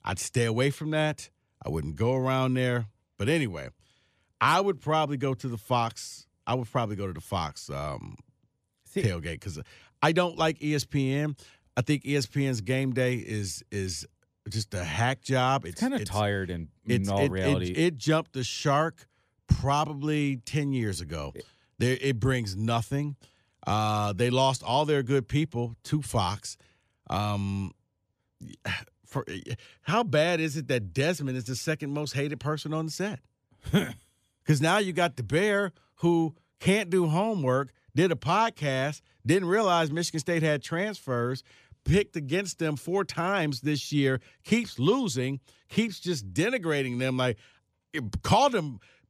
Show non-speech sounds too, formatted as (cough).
I'd stay away from that. I wouldn't go around there. But anyway, I would probably go to the Fox. I would probably go to the Fox um, tailgate because I don't like ESPN i think espn's game day is is just a hack job. it's, it's kind of tired in it's, all reality. It, it, it jumped the shark probably 10 years ago. They're, it brings nothing. Uh, they lost all their good people to fox. Um, for how bad is it that desmond is the second most hated person on the set? because (laughs) now you got the bear who can't do homework, did a podcast, didn't realize michigan state had transfers, picked against them four times this year, keeps losing, keeps just denigrating them like called them